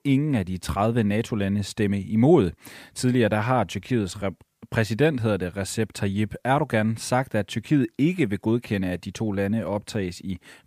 ingen af de 30 NATO-lande stemme imod. Tidligere der har Tyrkiets præsident, hedder det Recep Tayyip Erdogan, sagt, at Tyrkiet ikke vil godkende, at de to lande optages i